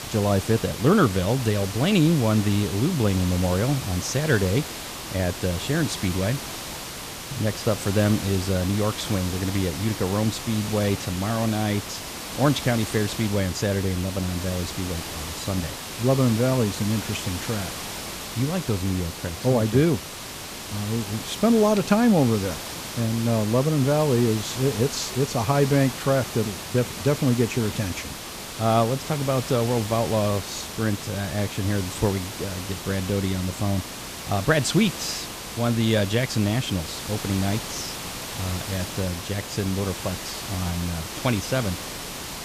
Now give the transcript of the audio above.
July fifth, at Lernerville, Dale Blaney won the Lou Blaney Memorial on Saturday at uh, Sharon Speedway. Next up for them is uh, New York Swing. They're going to be at Utica Rome Speedway tomorrow night, Orange County Fair Speedway on Saturday, and Lebanon Valley Speedway on Sunday. Lebanon Valley is an interesting track. You like those New York tracks? Oh, you? I do. Uh, we spent a lot of time over there. And uh, Lebanon Valley is it's it's a high bank track that will def- definitely get your attention. Uh, let's talk about uh, World of Outlaw Sprint uh, action here before we uh, get Brad Doty on the phone. Uh, Brad Sweet won the uh, Jackson Nationals opening night uh, at uh, Jackson Motorplex on uh, the 27th.